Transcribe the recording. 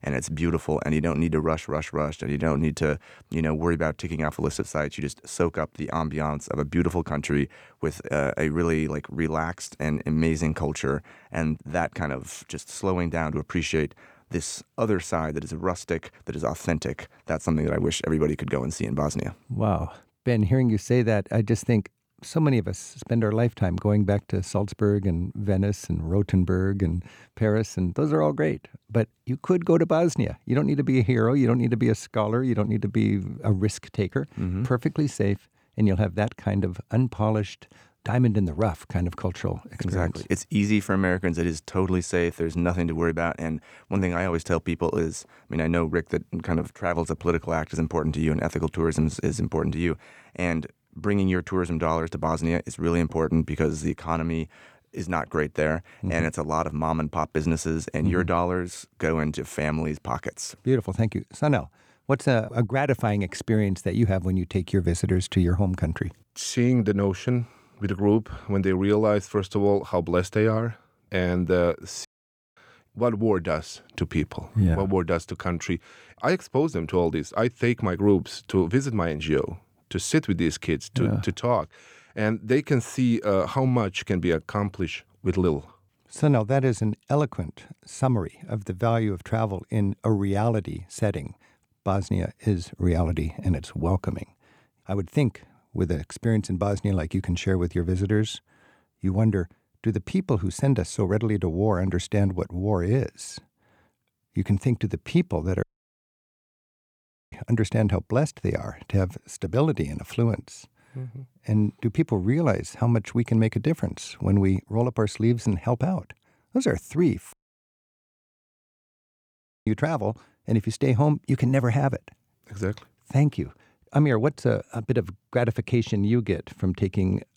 And it's beautiful. And you don't need to rush, rush, rush. And you don't need to, you know, worry about ticking off a list of sites. You just soak up the ambiance of a beautiful country with uh, a really like relaxed and amazing culture. And that kind of just slowing down to appreciate this other side that is rustic that is authentic that's something that i wish everybody could go and see in bosnia wow ben hearing you say that i just think so many of us spend our lifetime going back to salzburg and venice and rothenburg and paris and those are all great but you could go to bosnia you don't need to be a hero you don't need to be a scholar you don't need to be a risk-taker mm-hmm. perfectly safe and you'll have that kind of unpolished diamond-in-the-rough kind of cultural experience. Exactly. It's easy for Americans. It is totally safe. There's nothing to worry about. And one thing I always tell people is, I mean, I know, Rick, that kind of travel as a political act is important to you and ethical tourism is, is important to you. And bringing your tourism dollars to Bosnia is really important because the economy is not great there mm-hmm. and it's a lot of mom-and-pop businesses and mm-hmm. your dollars go into families' pockets. Beautiful. Thank you. Sanel, what's a, a gratifying experience that you have when you take your visitors to your home country? Seeing the notion the group when they realize first of all how blessed they are and uh, seeing what war does to people yeah. what war does to country i expose them to all this i take my groups to visit my ngo to sit with these kids to, yeah. to talk and they can see uh, how much can be accomplished with little so now that is an eloquent summary of the value of travel in a reality setting bosnia is reality and it's welcoming i would think with an experience in bosnia like you can share with your visitors, you wonder, do the people who send us so readily to war understand what war is? you can think to the people that, are, understand how blessed they are to have stability and affluence. Mm-hmm. and do people realize how much we can make a difference when we roll up our sleeves and help out? those are three you travel, and if you stay home, you can never have it. exactly. thank you. Amir, what's a, a bit of gratification you get from taking